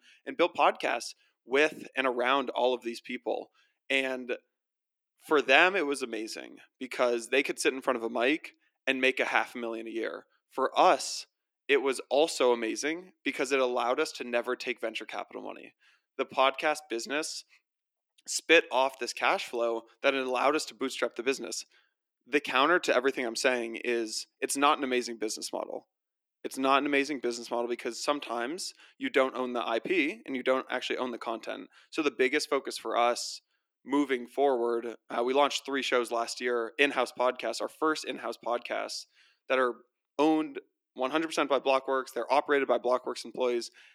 and built podcasts with and around all of these people. And for them, it was amazing because they could sit in front of a mic and make a half a million a year. For us, it was also amazing because it allowed us to never take venture capital money. The podcast business, spit off this cash flow that it allowed us to bootstrap the business the counter to everything i'm saying is it's not an amazing business model it's not an amazing business model because sometimes you don't own the ip and you don't actually own the content so the biggest focus for us moving forward uh, we launched three shows last year in-house podcasts our first in-house podcasts that are owned 100% by blockworks they're operated by blockworks employees